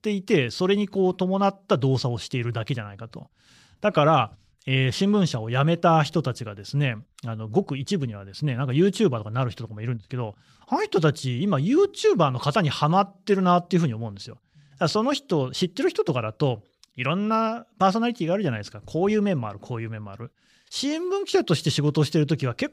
ていて、それにこう伴った動作をしているだけじゃないかと。だから、えー、新聞社を辞めた人たちがですね、あの、ごく一部にはですね、なんかユーチューバーとかになる人とかもいるんですけど、あの人たち今ユーチューバーの方にはまってるなっていうふうに思うんですよ。その人、知ってる人とかだと、いろんなパーソナリティがあるじゃないですか。こういう面もある、こういう面もある。新聞記者として仕事をしてるときは結